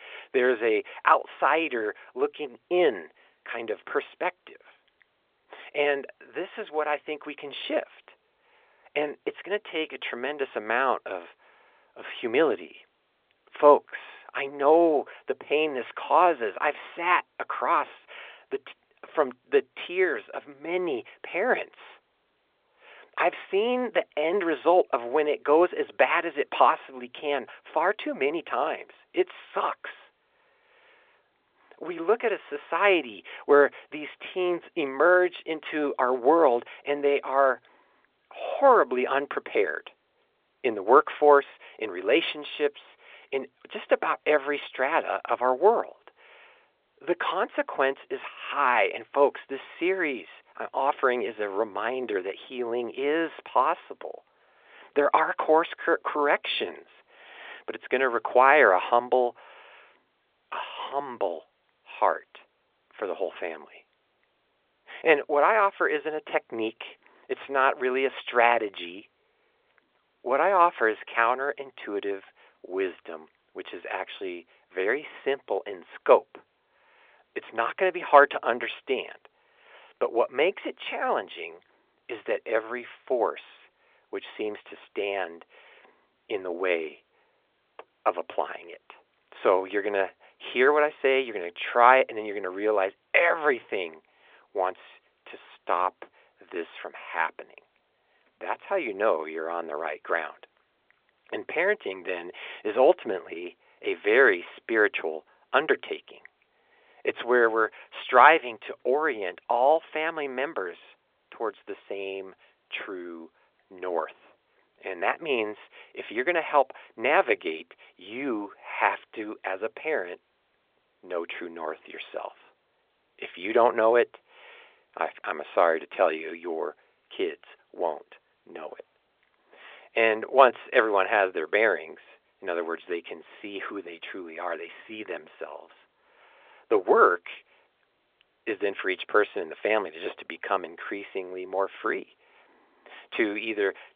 there's an outsider looking in kind of perspective. And this is what I think we can shift. And it's gonna take a tremendous amount of, of humility. Folks, I know the pain this causes. I've sat across the t- from the tears of many parents. I've seen the end result of when it goes as bad as it possibly can far too many times. It sucks. We look at a society where these teens emerge into our world and they are horribly unprepared in the workforce in relationships in just about every strata of our world the consequence is high and folks this series i'm offering is a reminder that healing is possible there are course cor- corrections but it's going to require a humble a humble heart for the whole family and what i offer isn't a technique it's not really a strategy what I offer is counterintuitive wisdom, which is actually very simple in scope. It's not going to be hard to understand. But what makes it challenging is that every force which seems to stand in the way of applying it. So you're going to hear what I say, you're going to try it, and then you're going to realize everything wants to stop this from happening. That's how you know you're on the right ground. And parenting, then, is ultimately a very spiritual undertaking. It's where we're striving to orient all family members towards the same true north. And that means if you're going to help navigate, you have to, as a parent, know true north yourself. If you don't know it, I'm sorry to tell you, your kids won't know it. And once everyone has their bearings, in other words they can see who they truly are, they see themselves. The work is then for each person in the family to just to become increasingly more free to either